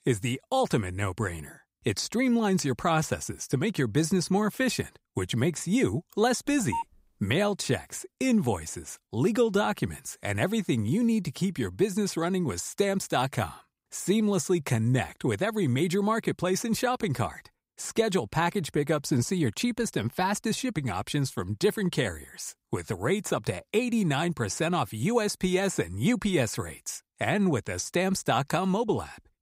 is the ultimate no brainer. It streamlines your processes to make your business more efficient, which makes you less busy. Mail checks, invoices, legal documents, and everything you need to keep your business running with Stamps.com. Seamlessly connect with every major marketplace and shopping cart. Schedule package pickups and see your cheapest and fastest shipping options from different carriers, with rates up to 89% off USPS and UPS rates. And with the Stamps.com mobile app,